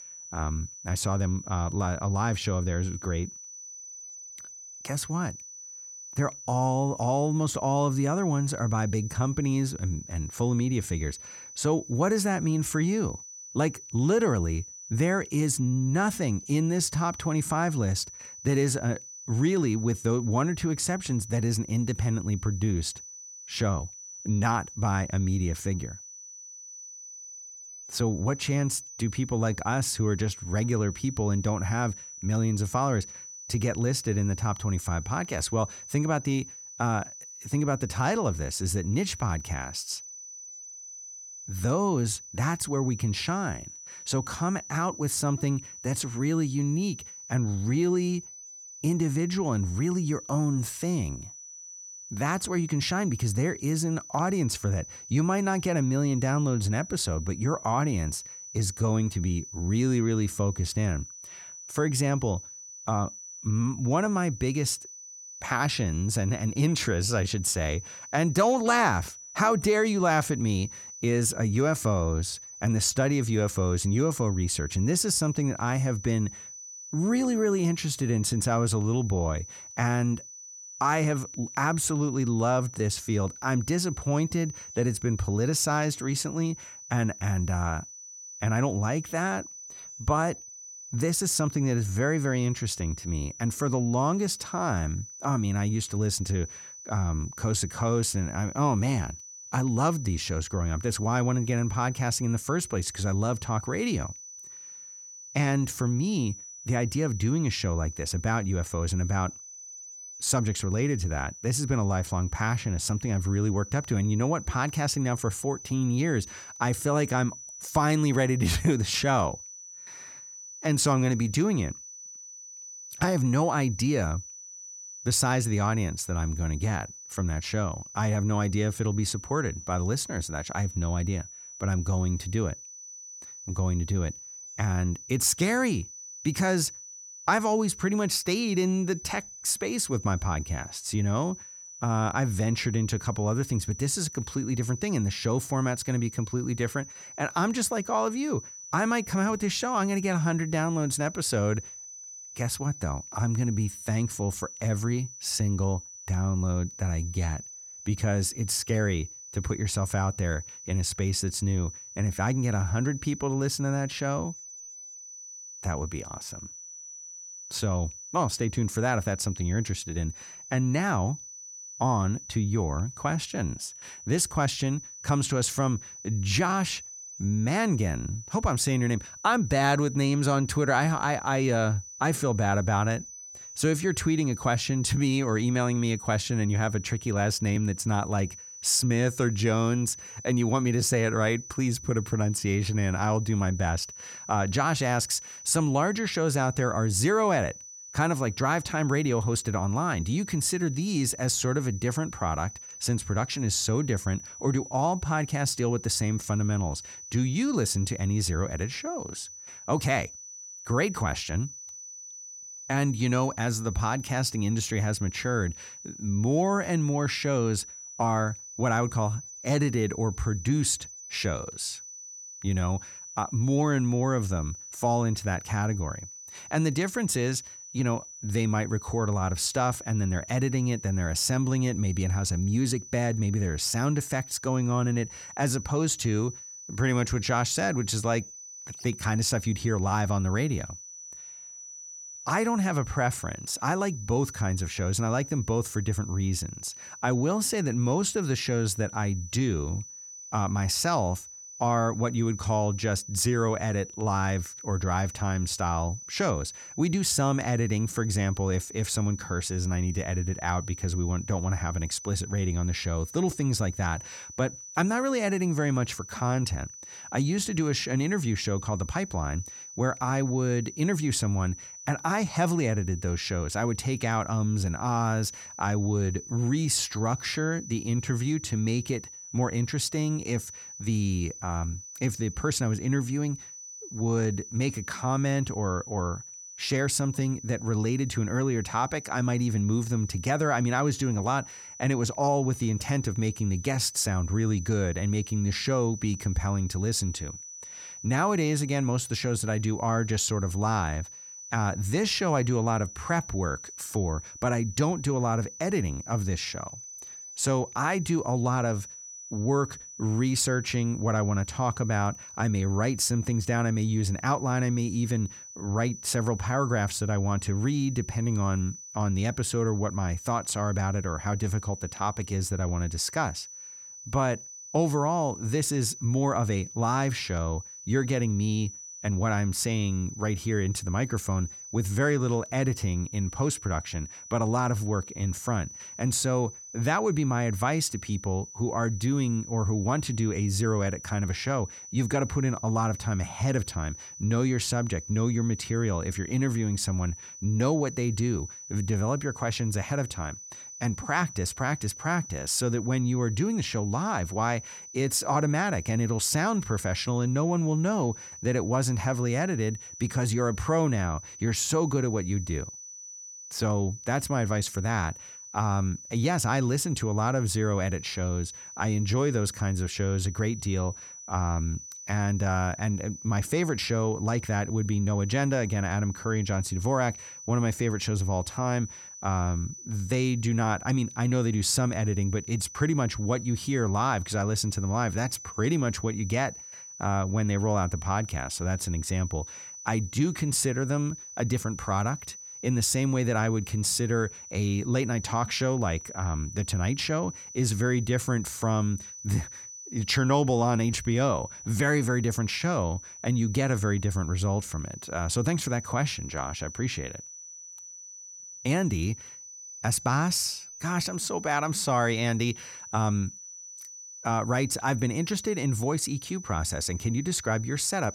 Um, I saw them uh, li- a live show of theirs it was great. Guess what? They're all almost all of the other ones are by big companies and, and full of media figures. So what does that mean for you? Like literally, there is nothing in this top 25 list that is a, really, with the one or two exceptions, that is an independently produced show, not by a media figure. So what chance do people like us who are just regular people and don't have millions of followers to get listed in the top 25 podcasts? Well, think about the, uh, think about the title of this is that niche podcasts. Those, that's where we can shine. So come out with something that's really unique and really individual and really your own thing. That's where you can shine because there is an audience for that. You might not get a million downloads an episode, but your audience is going to be really, really focused in. For example, uh, m- one of my biggest passions and, and interests, I should say, and don't laugh. How dare you laugh at me is a UFOs and the study of UFOs and UFO research and this is something that I have been really really interested in since I was a little boy and I have absolutely loved this field I'm disappointed that it's been politicized recently and and uh and I don't like that but this is something that is very, very interesting to me. And for the longest time, I mean, I used to listen to um, Coast to Coast, and I, oh man, I loved these shows growing up. That's why I wanted to get in podcasting in the first place, because I love talk radio. And for me, the idea of doing a show like this about UFOs and about subjects related to that, this has been a lifelong passion. It's something I've really worked up to. And you know what? Podcasting now for 14 years, I feel like I'm finally ready to do the show and so i'm going to be doing it i have no idea the size of the audience that i'm going to get from that show i have no idea if it'll be supported by the listeners of That show. i have no idea but i'm going to do it i'm going to do it and it's scary because i've always pretty much stayed in the tech space with my podcasts you know uh, i've ventured into a couple other things but this is a completely different thing and the show format's going to be completely different and i'm just like all of you I might come out with this show. I'm going to get 100 downloads an episode. Guess what, though? I'm going to be thankful for every single download that I get because it's scary to put yourself out there in a space that's new. And if I can get 100 people to listen to that show, that would be awesome. So, well, stay tuned for that if that's something you're interested in. And now on to your questions. This question comes to us from Josh. Mangan. Hope I'm saying your name. I'm bad with names on Twitter. I I I uh I feel bad about it. So if you're tweeting a question to me or emailing me a question and you have a tricky last name that's not like Smith or Jones and you want me to say it right, please put a pronunciation in. I'll do my best. Uh Josh asks: Some larger shows out there are zero edit. Kind of like Drive Time Radio hosted online. Do you consider these as sort of a different product since production is so different, or do all podcasts deal with the same fundamentals? Do you listen to any zero edit shows? Okay, great question. And, you know, as the podcasting industry has matured, more and more shows are what I would call edited or produced shows. You know, uh, more and more of them fall into that category. And the difference is, you know they might record a lot of stuff and then they're editing it then they're assembling it maybe it has a music bed maybe there are sound effects going on in it as opposed to pretty much what josh said which is like the kind of stuff you'd hear live on the radio i don't have a preference i like both kinds of shows and i like them both for different reasons i will say that most of the shows that i do uh, myself are what you would call just zero edit live or drive time style shows. We do some editing, for example, if if someone curses and I need to edit it out because we want, don't want to have an explicit rating on the show, little things like that. But I'm not really editing very much for content. I used to do a sh- an interview show called The Pipeline where I would interview someone and I heavily edited those shows. I would take out ums and ahs, I would restructure the interview to make it. More interesting if the um, if the person I was interviewing would make a comment or or share something that related to an earlier topic. I might even move them together. I mean, I was doing a lot, and it was all with the intent of making the guest sound really good and making the show be compelling to listen to. Nowadays, again, most of the shows that I do are just sort of live. Uh, this show I do a lot of prep work for, but I don't do a lot of editing of this show. So I do a lot of work researching what I want to talk about. I may write some things down, I may use an outline, I may even write several paragraphs that I want to read depending on on the episode or what my thoughts are about it or how difficult the topic is that I want to discuss. But overall, this is more of a live show. You're getting me and what I'm saying right here into the microphone with very little editing in post production but a lot of work in front. And so that would be my advice to people who are doing or who want to do a zero edit kind of a show. You've got to put in a lot of time ahead of time. Know your subject, know your material if you're interviewing someone, know what they do. Develop your questions ahead of time and practice, practice, practice so that when you are doing the show live, why it's automatic and it'll sound professional and no one will know that it wasn't heavily edited because you're a pro now. You're so good at what you do. So that's my advice for that. Um, yes, I listen to a lot of zero edit shows. I enjoy those kinds of shows a great deal. Um, and uh, and my favorite show like that would be no Agenda. Again, Adam Curry and John C Dvorak, one of my favorite shows of all time. Um, they do not, I mean, I know they do some editing, but it's pretty much what you hear live because I listen to them live. That's pretty much what you get. Uh, when they roll out the podcast. So that's an example. I do consider them a different product in the same way that I would consider a late night talk show like um, The Tonight Show is very different from the Chernobyl on HBO. Very, very different show, and you get a very different result from it. Uh, so thanks for that question, Josh. I appreciate it. Andy Espas. Gosh, I'm so bad. I'm sorry, Andy. Um, uh, writes, I've been interested in voice EQ processing. Can you describe your setup